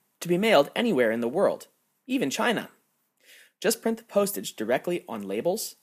to be mailed anywhere in the world, even China. Just print the postage directly on labels,